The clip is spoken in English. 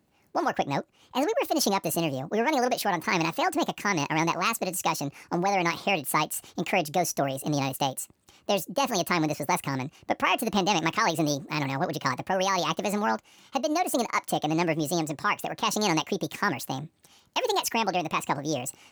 One more quick note. As we were finishing up this interview, we were running a little bit short on time, and I failed to make a comment around that last bit of discussion on whether or not heritage sites encourage ghost stories in the United States. There's definitely a time when this was less common, but prior to the pandemic, my colleagues in the I don't know, what would you call it, the pro-reality activism world had been noticing an uptick in the number of museums and parks that were cashing in on that creepy commerce theme. Everything got scrambled during the past couple of years,